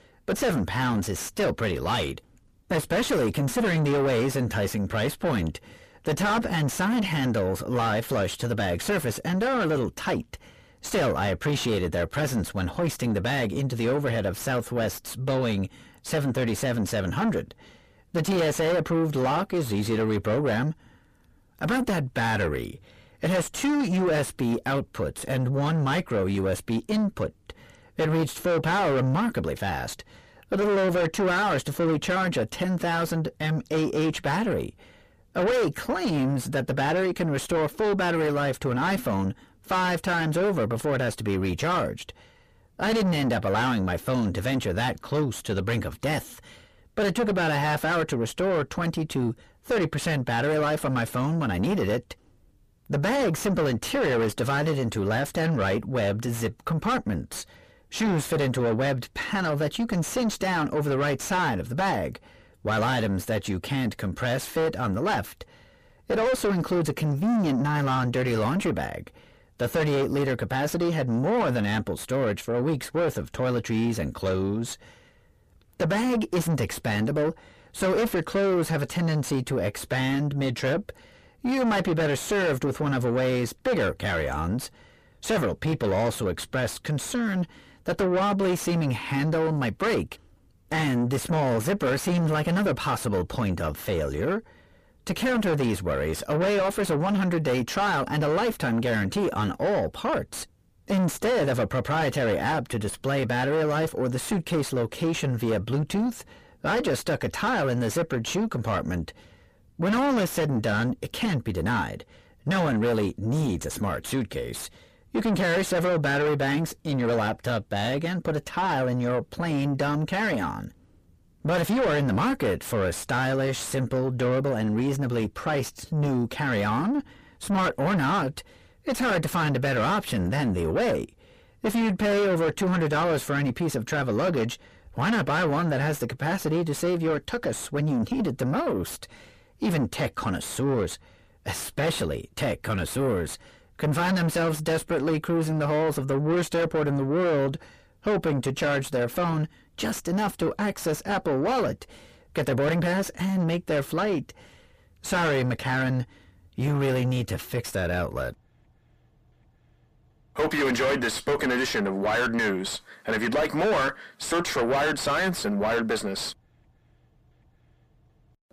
but seven pounds is still pretty light, especially considering the away's enticing price point. The top and side handles lie flush to the bag surface and are a little tight. Still, I appreciated their presence when hoisting the bag into the overhead of Southwest's Boeing 737 700. The TSA approved lock is easy to reprogram. About that battery. It has two USB outputs and one micro USB input. It reached full power remarkably fast. A little over two hours to fully charge a 10,000 MAH battery. Away claims that the battery can restore full battery life to an iPhone five times over before it has to be recharged. I didn't end up allowing my phone to venture that close to the brink of death, but it took about a half hour to restore 20 to 30% battery life on my phone when I needed it. The bag's simple interior is divided into left and right webbed zip compartments. Shoes fit into a webbed panel that you can cinch down over the right side of the bag, while items that you can't compress fit on the left. It also includes a convenient nylon dirty laundry bag. The 38 liter capacity had more than ample storage for a week's worth of toiletries and clothes. The bag isn't expandable. So, if your clothes have a tendency to expand mid-trip, you might be better served with one of Away's bigger carry-ons. Several people also expressed concern that the wobbly-seeming handle might break, and the small zipper seemed like another possible point of failure. To counter these worries, Away offers a 100-day trial and a lifetime guarantee on all parts. Instead of a proprietary app to display battery life or the suitcase location via Bluetooth, I just stuck a tile in the zippered shoe compartment. When all is said and done, it can't be denied. No one really needs a smart suitcase. You can carry several battery banks in your laptop bag and put a tile in your plain, dumb carry on. But if you are in the market for a stylish, simple, durable, and reasonably priced new carry on, smart or not, it's hard to find a better option than the away. If you'd pay over $200 for any piece of travel luggage, why not buy one that has the capacity to save your tuckus when you need it the most even tech connoisseurs especially tech connoisseurs can find themselves desperately cruising the halls of the worst airport in the world hoping to charge their phone just enough to access apple wallet get their boarding pass and make their flight. sorry mccarran you really need to fix that outlet hope you enjoyed this spoken edition of wired news and if you'd like more search for wired science and wired business